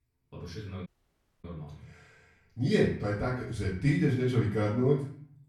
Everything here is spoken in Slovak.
lebo šesť majú normálne. Nie, to je tak, že ty ideš niečo vykradnúť,